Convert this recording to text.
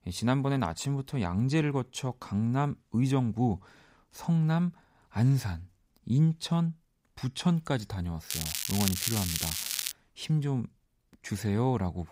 지난번엔 아침부터 양재를 거쳐 강남, 의정부, 성남, 안산, 인천, 부천까지 다녀왔어요. 응원이 필요합니다. 힘좀 주세요라고